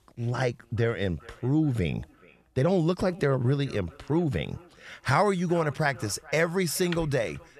like they're improving. They don't look like they're really improving. How are you going to practice every single day